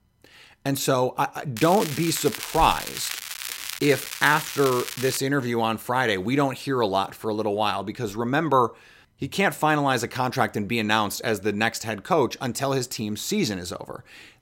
And so, I, I, don't be surprised if after this interview on Friday, we don't hear a lot for a little while because remember, he can't finalize a contract and be announced as the next head coach until his team's season is over.